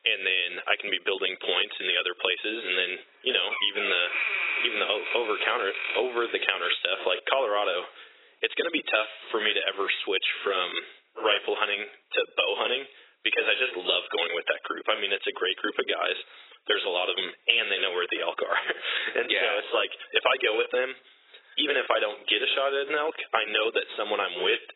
and then i can be building points in the other places and then you know even the even the over counter over the counter stuff like colorado it's going to be tough for me to ever switch from rifle hunting to bow hunting because i just love going with that group i mean it's a great group of guys there's a lot of them and they know where the elk are and yeah. so it's like if i go with them even if i don't get a shot at an elk i know that someone i'm with